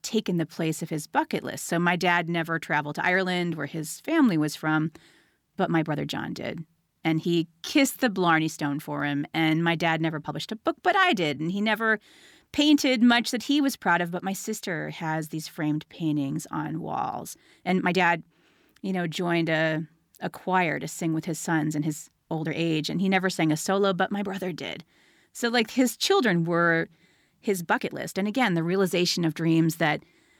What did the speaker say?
taken the place of his bucket list. So my dad never traveled to Ireland, where his family was from, but my brother John did. And he kissed the Blarney Stone for him. And my dad never published a book, but I did. And he never painted much that he was proud of, but my sister has these framed paintings on walls. And my dad, you know, joined a, a choir to sing with his sons in his older age. And he never sang a solo, but my brother did. So, like, his children were. His bucket list, and again, the realization of dreams that